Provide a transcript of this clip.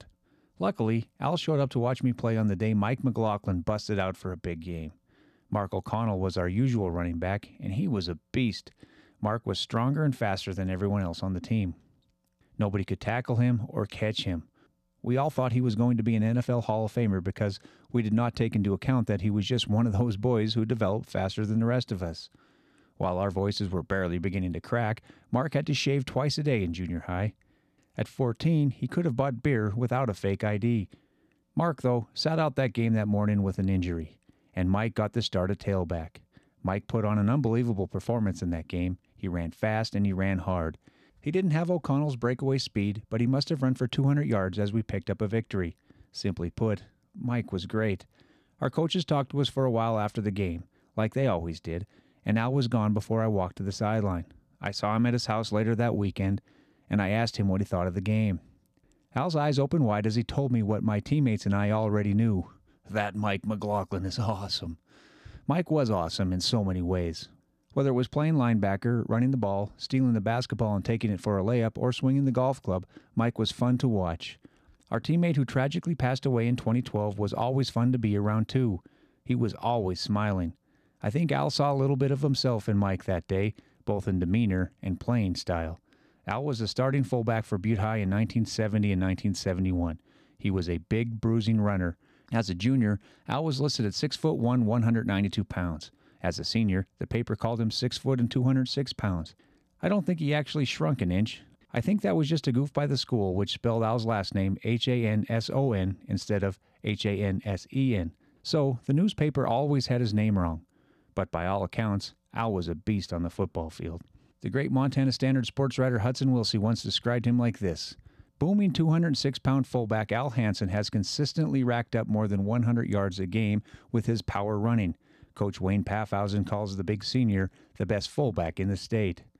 Luckily, Al showed up to watch me play on the day Mike McLaughlin busted out for a big game. Mark O'Connell was our usual running back, and he was a beast. Mark was stronger and faster than everyone else on the team. Nobody could tackle him or catch him. We all thought he was going to be an NFL Hall of Famer because we did not take into account that he was just one of those boys who developed faster than the rest of us. While our voices were barely beginning to crack, Mark had to shave twice a day in junior high. At fourteen, he could have bought beer without a fake ID. Mark, though, sat out that game that morning with an injury, and Mike got the start a tailback. Mike put on an unbelievable performance in that game. He ran fast and he ran hard. He didn't have O'Connell's breakaway speed, but he must have run for two hundred yards as we picked up a victory. Simply put, Mike was great. Our coaches talked to us for a while after the game, like they always did. And Al was gone before I walked to the sideline. I saw him at his house later that weekend, and I asked him what he thought of the game. Al's eyes opened wide as he told me what my teammates and I already knew That Mike McLaughlin is awesome. Mike was awesome in so many ways. Whether it was playing linebacker, running the ball, stealing the basketball and taking it for a layup, or swinging the golf club, Mike was fun to watch. Our teammate who tragically passed away in 2012 was always fun to be around, too. He was always smiling. I think Al saw a little bit of himself in Mike that day, both in demeanor and playing style. Al was a starting fullback for Butte High in 1970 and 1971. He was a big bruising runner. As a junior, Al was listed at 6'1, 192 pounds. As a senior, the paper called him six foot and two hundred six pounds. I don't think he actually shrunk an inch. I think that was just a goof by the school which spelled Al's last name H-A-N-S-O-N instead of H A N S E N. So the newspaper always had his name wrong but by all accounts al was a beast on the football field the great montana standard sports writer hudson wilsey once described him like this booming 206 pound fullback al hansen has consistently racked up more than 100 yards a game with his power running coach wayne pafousen calls the big senior the best fullback in the state in